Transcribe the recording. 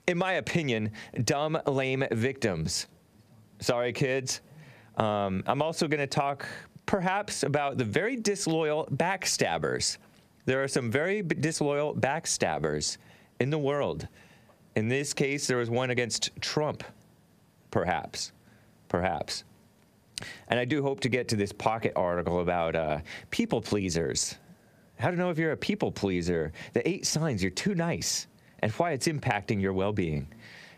in my opinion dumb lame victims Sorry kids um, I'm also going to talk Perhaps about the very disloyal backstabbers. There are some very b- disloyal backstabbers in the world. In this case, there was one against Trump. Perhaps, perhaps. And I do hope to get to this pocket article about uh, people pleasers. How to know if you're a people pleaser? The eight signs you're too nice and why it's impacting your well-being.